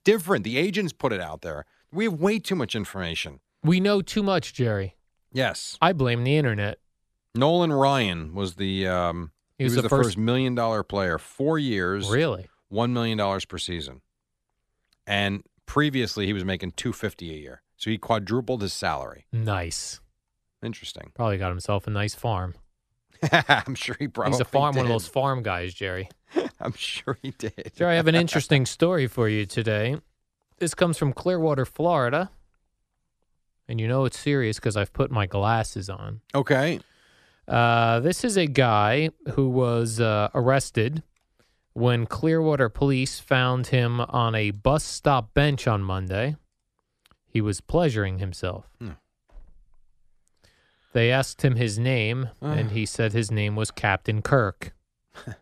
different. The agents put it out there. We have way too much information. We know too much, Jerry. Yes. I blame the internet. Nolan Ryan was the. Um, he, he was the, the first million dollar player four years really one million dollars per season and previously he was making 250 a year so he quadrupled his salary nice interesting probably got himself a nice farm i'm sure he probably he's a farm he did. one of those farm guys jerry i'm sure he did jerry i have an interesting story for you today this comes from clearwater florida and you know it's serious because i've put my glasses on okay uh, this is a guy who was uh, arrested when Clearwater police found him on a bus stop bench on Monday. He was pleasuring himself. Mm. They asked him his name, uh. and he said his name was Captain Kirk.